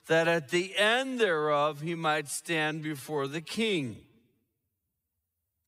that at the end thereof he might stand before the king.